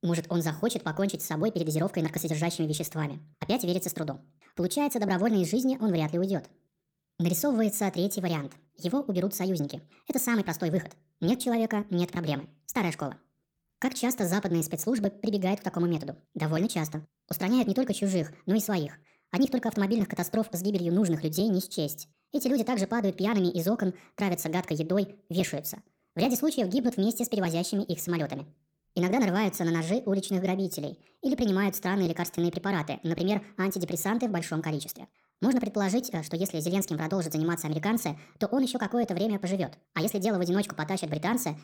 Может, он захочет покончить с собой передозировкой наркосодержащими веществами. Опять верится с трудом. Получается, добровольно из жизни он вряд ли уйдет. Нарисовывается третий вариант. Его уберут союзники. Это самый простой выход, нет человека, нет проблемы. Старая школа. Как часто западные спецслужбы прибегают к такому методу? Довольно часто. Устраняют не только чужих, но и своих. Одних только автомобильных катастроф с гибелью нужных людей не счесть. Эти люди также падают пьяными из окон, травятся гадкой едой, вешаются. В ряде случаев гибнут вместе с перевозящими их самолетами. Иногда нарываются на ножи уличных грабителей или принимают странные лекарственные препараты, например, антидепрессанты в большом количестве. Можно предположить, что если Зеленским продолжит заниматься американцы, то он еще какое-то время поживет. А если дело в одиночку потащит британцы,